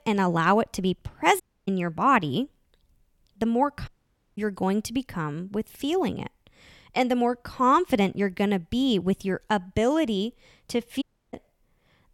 and allow it to be present in your body, the more comfortable you're going to become with feeling it. And the more confident you're gonna be with your ability to feel it,